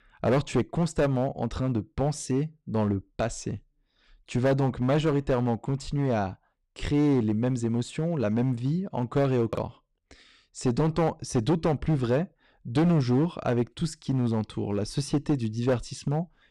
alors tu es constamment en train de penser dans le passé. Tu vas donc majoritairement continuer à créer les mêmes émotions, la même vie encore et encore. C'est d'autant, c'est d'autant plus vrai de nos jours avec tout ce qui nous entoure. La société du divertissement,